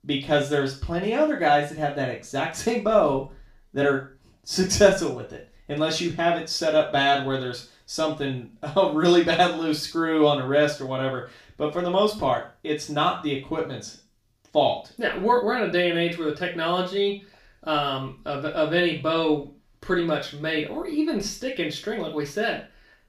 Because there's plenty of other guys that have that exact same bow that are successful with it. Unless you have it set up bad where there's something a really bad loose screw on a wrist or whatever. But for the most part, it's not the equipment's fault. Yeah, we're we're in a day and age where the technology um, of of any bow pretty much made or even stick and string like we said.